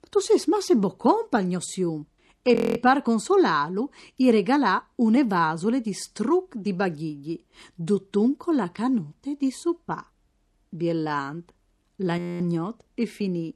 tu sei e bo compagnosium e par consolalu i regalà une vasole di struc di baghigli, duttun con la canute di soppa. Biellant, l'agnot è finì, e fini,